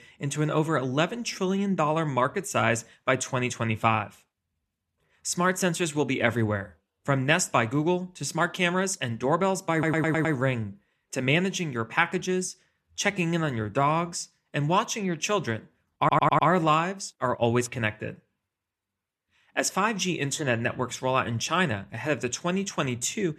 into an over $11 trillion market size by 2025. Smart sensors will be everywhere from Nest by Google to smart cameras and doorbells by Ring to managing your packages, checking in on your dogs, and watching your children. Our lives are always connected. As 5G internet networks roll out in China ahead of the 2022